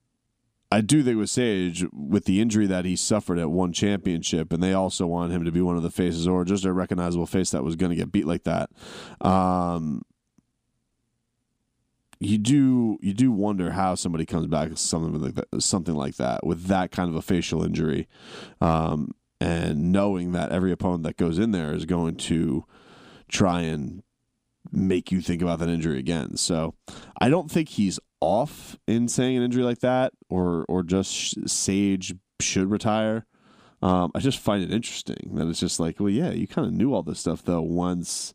I do think with Sage with the injury that he suffered at one championship and they also want him to be one of the faces or just a recognizable face that was going to get beat like that. Um, you do you do wonder how somebody comes back with something, like something like that with that kind of a facial injury um, and knowing that every opponent that goes in there is going to try and Make you think about that injury again. So, I don't think he's off in saying an injury like that, or or just Sage should retire. Um, I just find it interesting that it's just like, well, yeah, you kind of knew all this stuff though. Once